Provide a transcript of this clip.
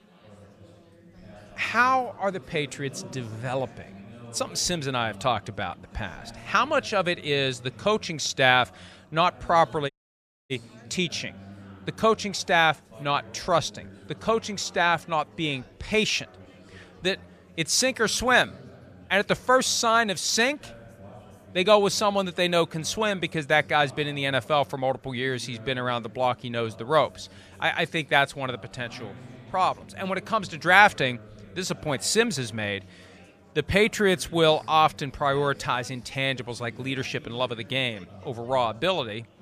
how are the Patriots developing? It's something Sims and I have talked about in the past. How much of it is the coaching staff not properly teaching, the coaching staff not trusting, the coaching staff not being patient—that it's sink or swim—and at the first sign of sink. They go with someone that they know can swim because that guy's been in the NFL for multiple years. He's been around the block. He knows the ropes. I, I think that's one of the potential problems. And when it comes to drafting, this is a point Sims has made. The Patriots will often prioritize intangibles like leadership and love of the game over raw ability.